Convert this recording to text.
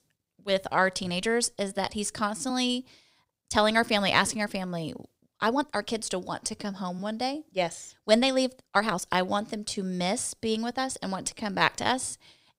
with Our Teenagers is that he's constantly telling our family, asking our family, I want our kids to want to come home one day. Yes. When they leave our house, I want them to miss being with us and want to come back to us.